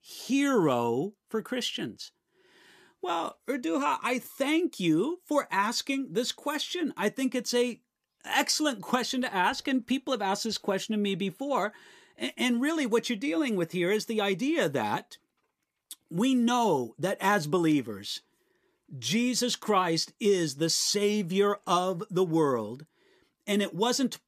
hero for christians well, urduha, i thank you for asking this question. i think it's a excellent question to ask, and people have asked this question of me before. and really what you're dealing with here is the idea that we know that as believers, jesus christ is the savior of the world. and it wasn't